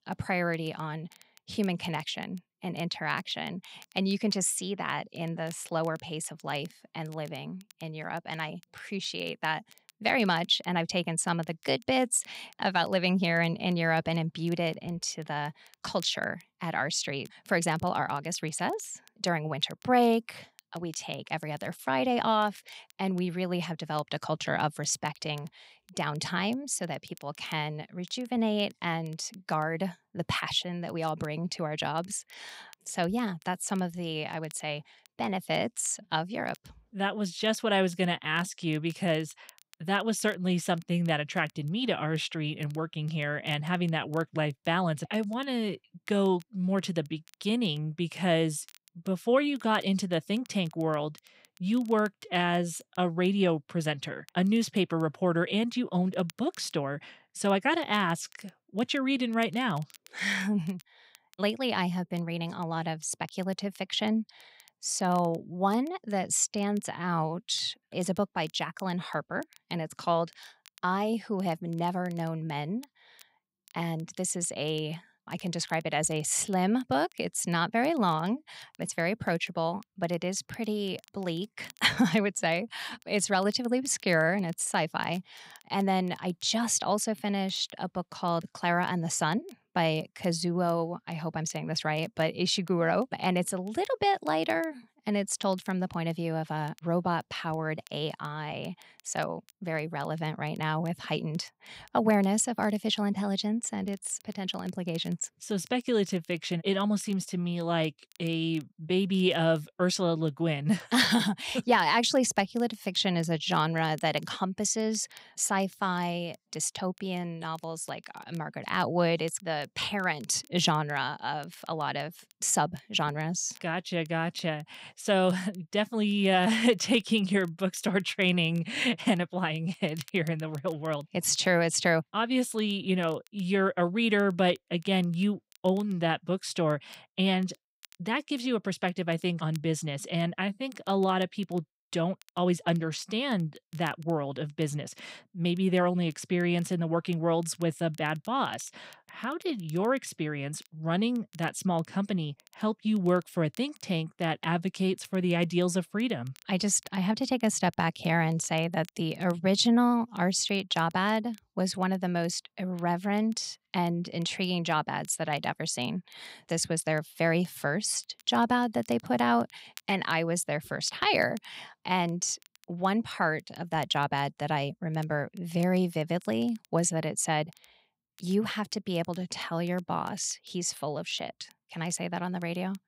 a priority on human connection. And interaction. And you can just see that in the slower pace of life and living in Europe. And I appreciate that very much. And I've taken some of the good bits about living here in, in Europe and imbued it into the culture at our street. For example, our August recess during winter break we take every other friday off and we really have developed a culture of respecting downtime so that people can rejuvenate and guard the passion that we all bring to our jobs so yeah that's some of the i would say benefits of europe that was just what i was going to ask you because that was certainly something that attracted me to our street and working here and having that work life balance i want to go more to the beginning because before you got into the think tank world, you worked as a radio presenter, a newspaper reporter, and you owned a bookstore. So I got to ask, what you're reading right now? Lately, I have been reading a lot of speculative fiction. So one that stands out is a book by Jacqueline Harper, and it's called I Who Have Never Known Men. And this is a I can describe it as a slim book. It's not very long. It's very approachable, but it is pretty bleak, I would say. It's relatively obscure and it's sci fi. And then I just also finished a book called Clara and the Sun by Kazuo, I hope I'm saying this right, but Ishiguro. And it's a little bit lighter and it's told from the point of view of a robot powered AI. So, very relevant right now with heightened awareness of artificial intelligence and its potential implications. So, speculative fiction, it almost seems to me like a baby of Ursula Le Guin. yeah, actually, speculative fiction is a genre that encompasses sci fi dystopian novels like Margaret Atwood. It's the parent genre of a lot of sub genres. Gotcha, gotcha. So, definitely uh, taking your bookstore training and applying it here in the real world. It's true, it's true. Obviously, you know, you're a reader, but again, you own that bookstore and that gives you a perspective I think on business and I think a lot of people don't Always understand that world of business. Maybe their only experience in the working worlds with a bad boss. How did your experience running that small company help you work for a think tank that advocates for the ideals of freedom? I just I have to take a step back here and say that the original R Street job ad was one of the most irreverent and intriguing job ads that I'd ever seen. This was their very first job ad that they put out, and I was their first hire. And one part of that job ad that I remember very vividly was that it said, You have to be able to tell your boss he's full of shit. Can I say that on the radio?